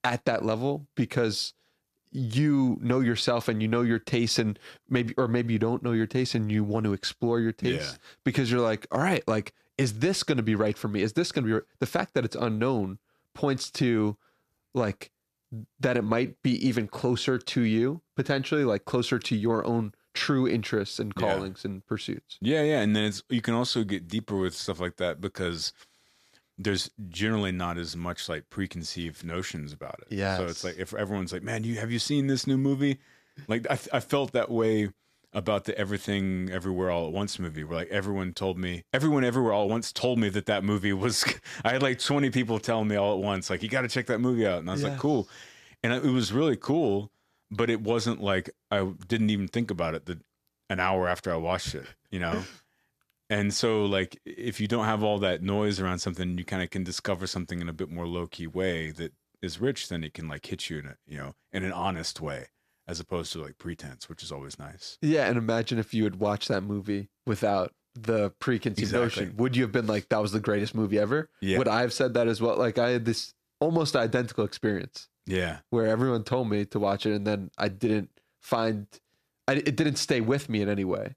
at that level because you know yourself and you know your taste and maybe or maybe you don't know your taste and you want to explore your taste yeah. because you're like all right like is this going to be right for me is this going to be right? the fact that it's unknown points to like that it might be even closer to you potentially like closer to your own true interests and callings yeah. and pursuits yeah yeah and then it's you can also get deeper with stuff like that because there's generally not as much like preconceived notions about it yeah so it's like if everyone's like man you, have you seen this new movie like i, I felt that way about the everything everywhere all at once movie where like everyone told me everyone everywhere all at once told me that that movie was, I had like 20 people telling me all at once, like you got to check that movie out. And I was yes. like, cool. And it was really cool, but it wasn't like, I didn't even think about it. The an hour after I watched it, you know? and so like, if you don't have all that noise around something, you kind of can discover something in a bit more low key way that is rich. Then it can like hit you in a you know, in an honest way. As opposed to like pretense, which is always nice. Yeah, and imagine if you had watched that movie without the preconceived notion, exactly. would you have been like, "That was the greatest movie ever"? Yeah. Would I have said that as well? Like, I had this almost identical experience. Yeah. Where everyone told me to watch it, and then I didn't find I, it. Didn't stay with me in any way.